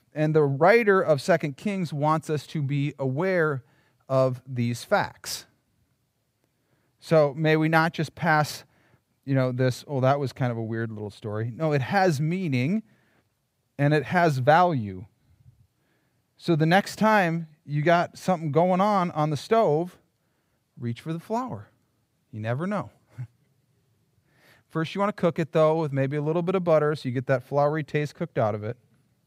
and the writer of second kings wants us to be aware of these facts so may we not just pass you know this oh that was kind of a weird little story no it has meaning and it has value so the next time you got something going on on the stove reach for the flour you never know first you want to cook it though with maybe a little bit of butter so you get that floury taste cooked out of it